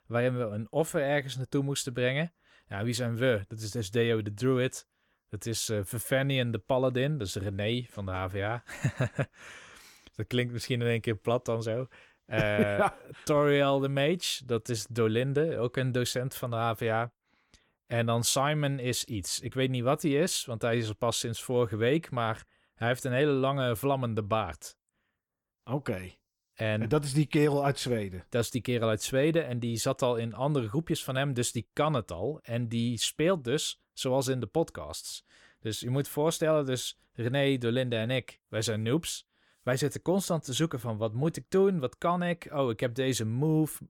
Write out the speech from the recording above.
waarin we een offer ergens naartoe moesten brengen. Ja, wie zijn we? Dat is dus Deo de Druid. Dat is uh, Verfannian de Paladin, dus René van de HVA. dat klinkt misschien in één keer plat dan zo. Uh, ja. Toriel de Mage, dat is Dolinde, ook een docent van de HVA. En dan Simon is iets. Ik weet niet wat hij is, want hij is er pas sinds vorige week, maar. Hij heeft een hele lange vlammende baard. Oké. Okay. En, en dat is die kerel uit Zweden. Dat is die kerel uit Zweden en die zat al in andere groepjes van hem, dus die kan het al en die speelt dus zoals in de podcasts. Dus je moet voorstellen dus René, Dolinda en ik, wij zijn noobs. Wij zitten constant te zoeken van wat moet ik doen? Wat kan ik? Oh, ik heb deze